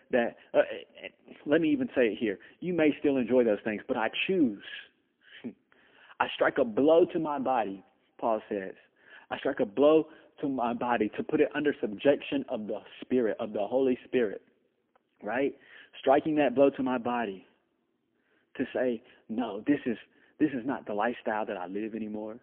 that uh, let me even say it here you may still enjoy those things but i choose I strike a blow to my body, Paul says. I strike a blow to my body to put it under subjection of the Spirit, of the Holy Spirit, right? Striking that blow to my body to say, no, this is this is not the lifestyle that I live anymore.